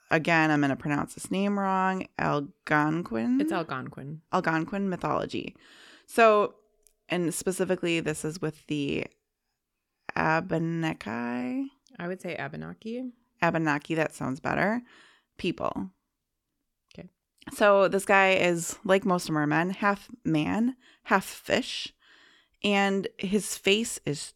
again, I'm going to pronounce this name wrong, Algonquin. It's Algonquin. Algonquin mythology. So, and specifically this is with the Abenaki. I would say Abenaki. Abenaki, that sounds better. People. Okay. So this guy is, like most of our men, half man, half fish, and his face is